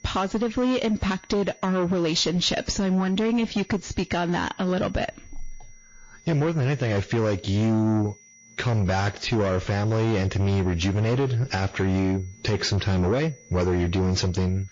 positively impacted our relationship. So, I'm wondering if you could speak on that a little bit. Yeah, more than anything, I feel like you come back to our family and to me rejuvenated after you take some time away, whether you're doing something